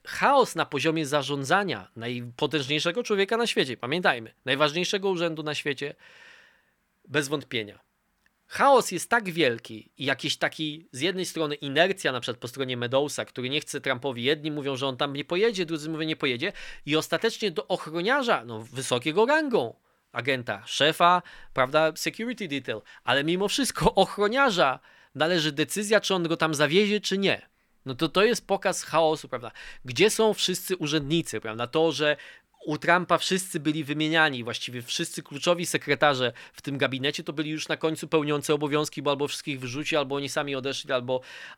chaos na poziomie zarządzania najpotężniejszego człowieka na świecie, pamiętajmy, najważniejszego urzędu na świecie, bez wątpienia. Chaos jest tak wielki i jakiś taki z jednej strony inercja, na przykład po stronie Meadowsa, który nie chce Trumpowi, jedni mówią, że on tam nie pojedzie, drudzy mówią, że nie pojedzie i ostatecznie do ochroniarza, no, wysokiego rangą, agenta, szefa, prawda, security detail, ale mimo wszystko ochroniarza Należy decyzja, czy on go tam zawiezie, czy nie. No to to jest pokaz chaosu, prawda? Gdzie są wszyscy urzędnicy, prawda? To, że u Trumpa wszyscy byli wymieniani, właściwie wszyscy kluczowi sekretarze w tym gabinecie, to byli już na końcu pełniące obowiązki, bo albo wszystkich wyrzuci, albo oni sami odeszli, albo,